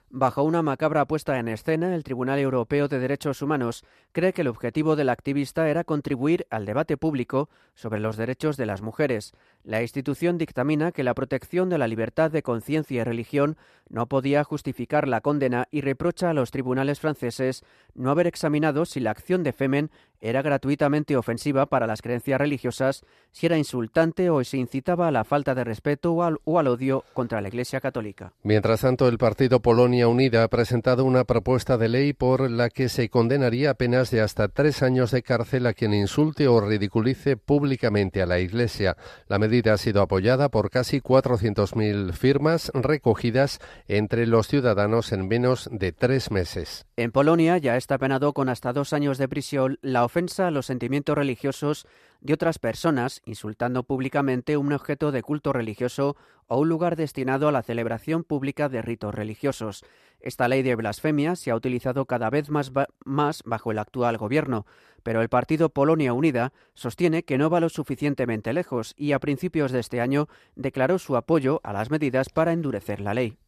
Bajo una macabra puesta en escena, el Tribunal Europeo de Derechos Humanos cree que el objetivo del activista era contribuir al debate público sobre los derechos de las mujeres. La institución dictamina que la protección de la libertad de conciencia y religión no podía justificar la condena y reprocha a los tribunales franceses no haber examinado si la acción de Femen era gratuitamente ofensiva para las creencias religiosas, si era insultante o si incitaba a la falta de respeto o al, o al odio contra la Iglesia Católica. Mientras tanto, el partido Polonia. Unida ha presentado una propuesta de ley por la que se condenaría a penas de hasta tres años de cárcel a quien insulte o ridiculice públicamente a la iglesia. La medida ha sido apoyada por casi 400.000 firmas recogidas entre los ciudadanos en menos de tres meses. En Polonia ya está penado con hasta dos años de prisión la ofensa a los sentimientos religiosos de otras personas insultando públicamente un objeto de culto religioso o un lugar destinado a la celebración pública de ritos religiosos. Esta ley de blasfemia se ha utilizado cada vez más, ba- más bajo el actual gobierno, pero el partido Polonia Unida sostiene que no va lo suficientemente lejos y a principios de este año declaró su apoyo a las medidas para endurecer la ley.